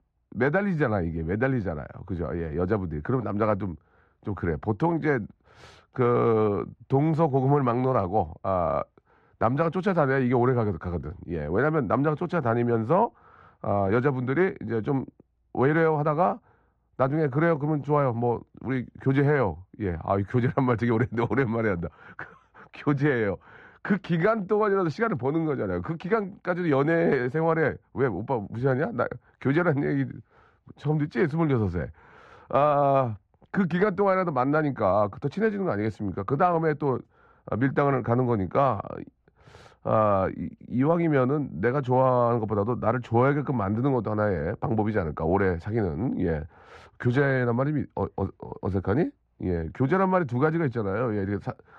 매달리잖아요 이게 매달리잖아요 그죠 예 여자분들이 그럼 남자가 좀좀그래 보통 이제 그 동서 고금을 막론하고 아 남자가 쫓아다녀야 이게 오래 가거든. 예. 왜냐면 남자가 쫓아다니면서, 아, 여자분들이 이제 좀, 외로래요 하다가, 나중에, 그래요? 그러면 좋아요. 뭐, 우리 교제해요. 예. 아이 교제란 말 되게 오랜 오랜만에 한다. 교제해요. 그 기간 동안이라도 시간을 버는 거잖아요. 그 기간까지도 연애 생활에, 왜 오빠 무시하냐? 나, 교제란 얘기 처음 듣지? 26세. 아그 기간 동안이라도 만나니까, 그 아, 친해지는 거 아니겠습니까? 그 다음에 또, 밀당을 가는 거니까, 아, 이, 왕이면은 내가 좋아하는 것보다도 나를 좋아하게끔 만드는 것도 하나의 방법이지 않을까, 올해 사귀는. 예. 교재란 말이, 어, 어색하니? 예. 교재란 말이 두 가지가 있잖아요. 예.